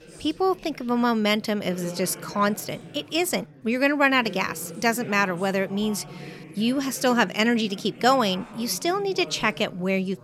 people think of a momentum as just constant. It isn't. You're going to run out of gas. It doesn't matter whether it means you still have energy to keep going. You still need to check it where you've